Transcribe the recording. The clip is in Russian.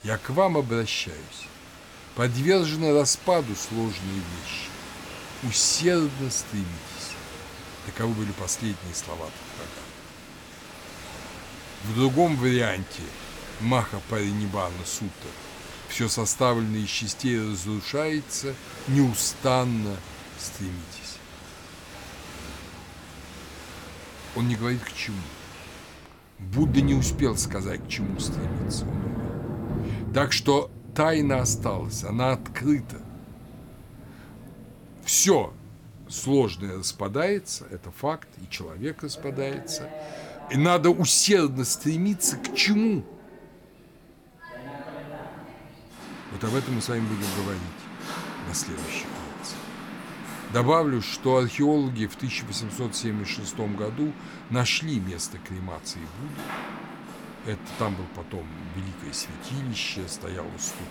я к вам обращаюсь. Подвержены распаду сложные вещи» усердно стремитесь. Таковы были последние слова Татхагата. В другом варианте Маха Паринибана Сута все составленное из частей разрушается, неустанно стремитесь. Он не говорит, к чему. Будда не успел сказать, к чему стремиться. Он умер. Так что тайна осталась. Она открыта все сложное распадается, это факт, и человек распадается. И надо усердно стремиться к чему? Вот об этом мы с вами будем говорить на следующих лекциях. Добавлю, что археологи в 1876 году нашли место кремации Будды. Это там был потом великое святилище, стояла